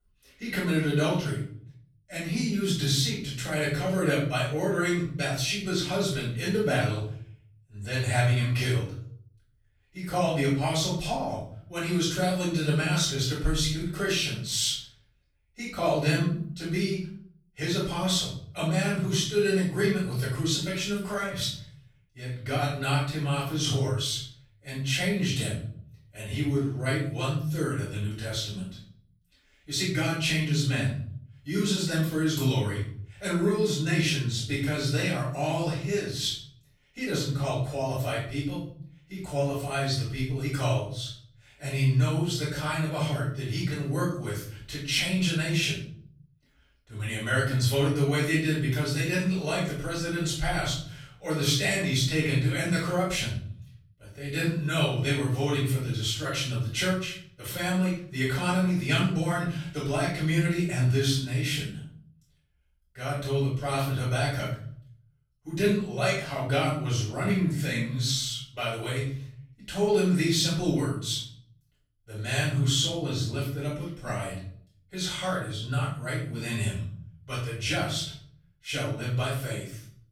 He committed adultery, and he used deceit to try to cover it up by ordering Bathsheba's husband into battle. And then having him killed he called the apostle paul when he was travelling to damascus to persecute christians he called him to be his apostle a man who stood in agreement with the crucifixion of christ yet god knocked him off his horse and changed him and he would write one third of the new testament. you see god changes men uses them for his glory and rules nations because they are all his. He doesn't call qualified people. He qualifies the people he calls. And he knows the kind of a heart that he can work with to change a nation. Too many Americans voted the way they did because they didn't like the president's past or the stand he's taken to end the corruption. But they didn't know they were voting for the destruction of the church, the family, the economy, the unborn, the black community, and this nation. God told the prophet Habakkuk. Who didn't like how God was running things, by the way, he told him these simple words The man whose soul is lifted up with pride, his heart is not right within him, but the just shall live by faith.